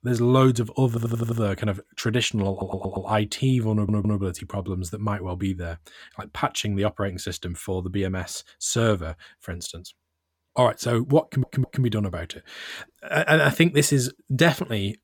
There's loads of other kind of traditional IT vulnerability problems that might well be there, like patching the operating system for the BMS server, for instance. All right. So, what can be done about it? I, I think this is definitely